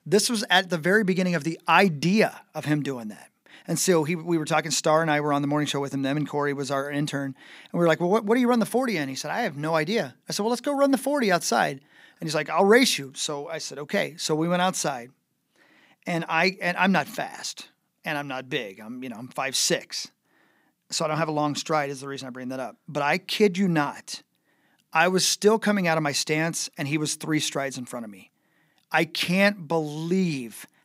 This was at the very beginning of the idea of him doing that. And so he, we were talking. Star and I were on the morning show with him. Them and Corey was our intern, and we were like, "Well, what, what do you run the forty in?" He said, "I have no idea." I said, "Well, let's go run the forty outside." And he's like, "I'll race you." So I said, "Okay." So we went outside, and I and I'm not fast, and I'm not big. I'm you know I'm five six, so I don't have a long stride. Is the reason I bring that up. But I kid you not. I was still coming out of my stance and he was three strides in front of me. I can't believe